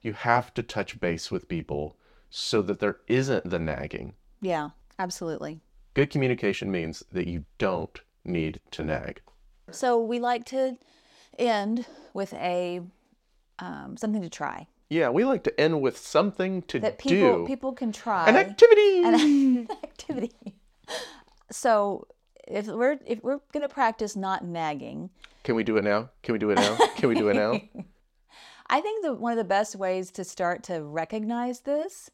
You have to touch base with people so that there isn't the nagging. Yeah, absolutely. Good communication means that you don't need to nag. So we like to end with a um, something to try. Yeah, we like to end with something to that do. That people people can try. An activity. An activity. So if we're if we're gonna practice not nagging can we do it now can we do it now Can we do it now? I think the, one of the best ways to start to recognize this